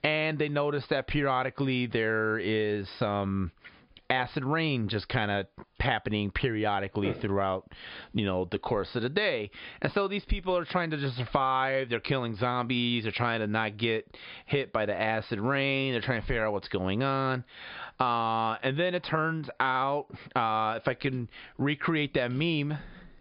and they notice that periodically there is some acid rain just kind of happening periodically oh. throughout you know the course of the day and so these people are trying to just survive they're killing zombies they're trying to not get Hit by the acid rain. They're trying to figure out what's going on. Uh, and then it turns out uh, if I can recreate that meme,